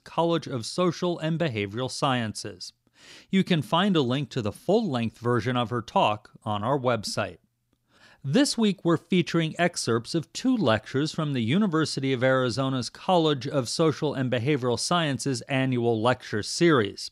college of social and behavioral sciences you can find a link to the full-length version of her talk on our website this week we're featuring excerpts of two lectures from the university of arizona's college of social and behavioral sciences annual lecture series